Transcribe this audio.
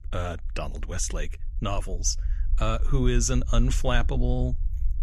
uh, Donald Westlake novels, uh, who is an unflappable